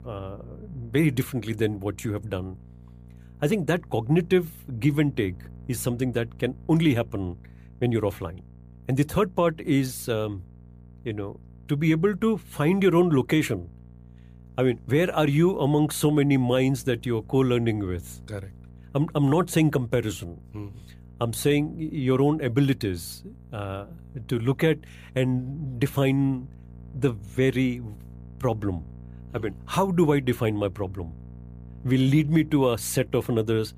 very differently than what you have done. i think that cognitive give and take is something that can only happen when you're offline. and the third part is, um, you know, to be able to find your own location. i mean, where are you among so many minds that you're co-learning with? correct? i'm, I'm not saying comparison. Mm-hmm. I'm saying your own abilities uh, to look at and define the very problem. I mean, how do I define my problem? Will lead me to a set of another